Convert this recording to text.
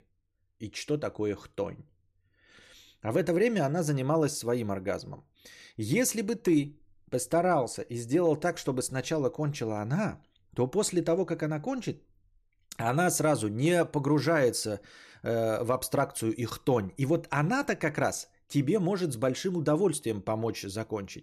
И что такое хтонь. А в это время она занималась своим оргазмом. Если бы ты постарался и сделал так, чтобы сначала кончила она, то после того, как она кончит, она сразу не погружается э, в абстракцию и хтонь. И вот она-то как раз тебе может с большим удовольствием помочь